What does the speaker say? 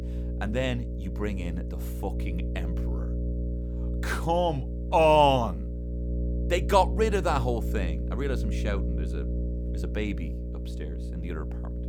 and then you bring in the fucking emperor come on they got rid of that whole thing i realize i'm shouting there's a there's a baby upstairs in the other apartment